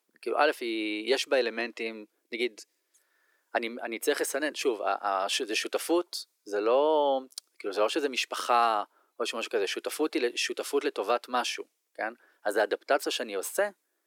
כאילו, א', היא, יש בה אלמנטים, נגיד, אני, אני צריך לסנן, שוב, ה, ה, ה, זה שותפות, זה לא, כאילו, זה לא שזה משפחה או משהו כזה, שותפות שותפות לטובת משהו, כן? אז האדפטציה שאני עושה,